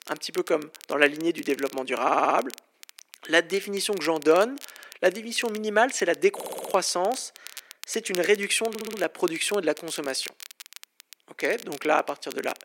un petit peu comme dans la lignée du développement durable. La définition que j'en donne, la définition minimale, c'est la décroissance. C'est une réduction de la production et de la consommation. Ok, donc là, à partir de là,